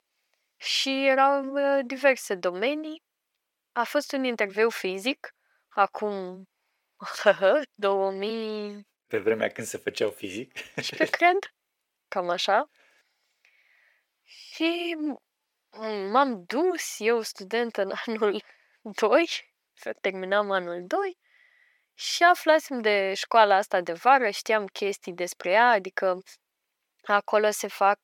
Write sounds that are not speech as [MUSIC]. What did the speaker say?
și erau uh, diverse domenii. A fost un interviu fizic. Acum. Pe [LAUGHS] 2000... vremea când se făceau fizic. [LAUGHS] și pe trend? Cam așa. Și m-am dus eu, student, în anul 2, să terminam anul 2, și aflasem de școala asta de vară, știam chestii despre ea, adică acolo se